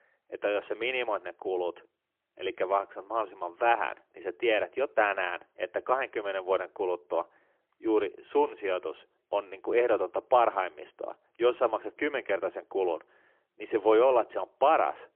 että jos sä minimoit ne kulut, eli vaikka mahdollisimman vähän, niin sä tiedät jo tänään, että 20 vuoden kuluttua juuri sun sijoitus on niin kuin ehdotonta parhaimmistoa. Jos sä maksat kymmenkertaisen kulun, niin se voi olla, että se on paras,